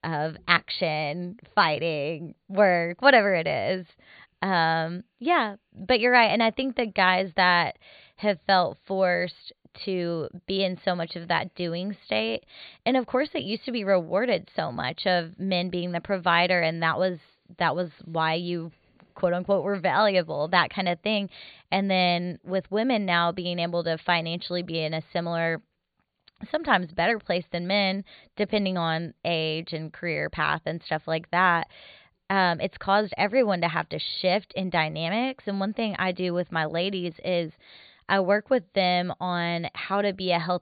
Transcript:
of action, fighting, work, whatever it is. Um, yeah, but you're right and I think the guys that have felt forced to be in so much of that doing state and of course it used to be rewarded so much of men being the provider and that was that was why you quote unquote were valuable, that kind of thing. And then with women now being able to financially be in a similar Sometimes better place than men, depending on age and career path and stuff like that. Um, it's caused everyone to have to shift in dynamics. And one thing I do with my ladies is I work with them on how to be a